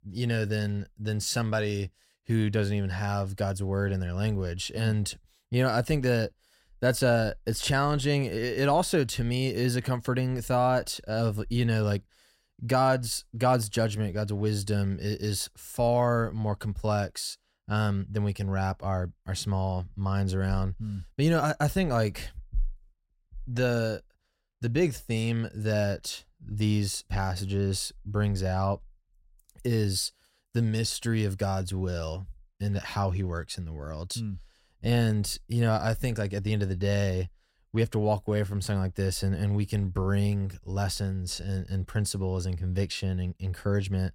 you know, than than somebody who doesn't even have God's word in their language. And you know, I think that that's a it's challenging. It, it also, to me, is a comforting thought of you know, like god's god's judgment god's wisdom is far more complex um than we can wrap our our small minds around mm. but you know I, I think like the the big theme that these passages brings out is the mystery of god's will and how he works in the world mm. and you know i think like at the end of the day we have to walk away from something like this and, and we can bring lessons and, and principles and conviction and encouragement